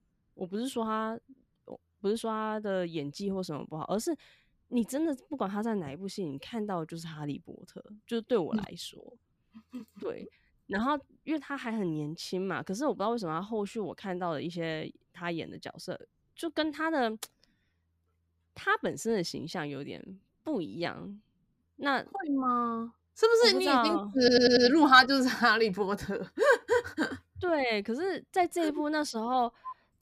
，我不是说他我不是说他的演技或什么不好，而是。你真的不管他在哪一部戏，你看到的就是《哈利波特》。就对我来说，嗯、对。然后，因为他还很年轻嘛，可是我不知道为什么他后续我看到的一些他演的角色，就跟他的他本身的形象有点不一样。那会吗那？是不是你已经植入他就是《哈利波特》？对。可是在这一部那时候